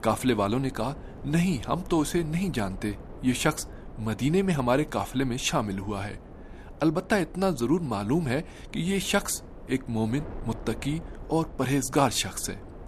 کافلے والوں نے کہا نہیں ہم تو اسے نہیں جانتے یہ شخص مدینے میں ہمارے قافلے میں شامل ہوا ہے البتہ اتنا ضرور معلوم ہے کہ یہ شخص ایک مومن متقی اور پرہیزگار شخص ہے